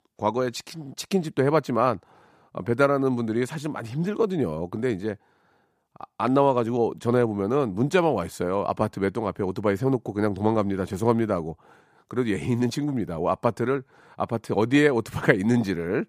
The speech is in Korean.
과거에 치킨 집도 해봤지만 배달하는 분들이 사실 많이 힘들거든요 근데 이제 안 나와 가지고 전화해 보면 은 문자만 와 있어요 아파트 몇동 앞에 오토바이 세워놓고 그냥 도망갑니다 죄송합니다 하고 그래도 예의 있는 친구입니다 아파트를 아파트 어디에 오토바이가 있는지를